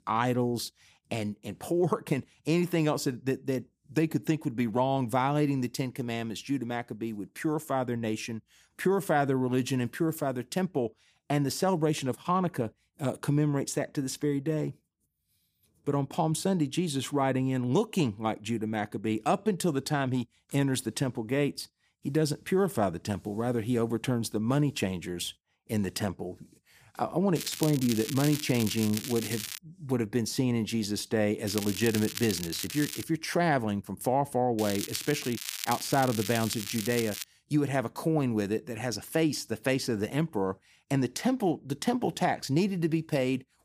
idols, and and pork and anything else that that. that they could think would be wrong violating the ten commandments judah maccabee would purify their nation purify their religion and purify their temple and the celebration of hanukkah uh, commemorates that to this very day but on palm sunday jesus riding in looking like judah maccabee up until the time he enters the temple gates he doesn't purify the temple rather he overturns the money changers in the temple, I want to explain to you that money changing would have would have been seen in Jesus' day as a legitimate business. If you're if you're traveling from far far away, especially outside of the bounds of Judea, you would have a coin with it that has a face, the face of the emperor, and the temple. The temple tax needed to be paid